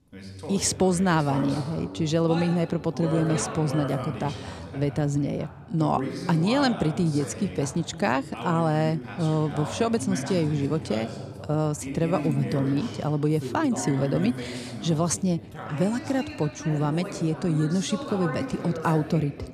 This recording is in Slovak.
Ich spoznávanie, hej? Čiže, lebo my ich najprv potrebujeme spoznať, ako tá veta znieje. No a nie len pri tých detských pesničkách, ale vo všeobecnosti aj v živote, si treba uvedomiť, alebo je fajn si uvedomiť, že vlastne veľakrát počúvame tieto jednošipkové vety od autorit.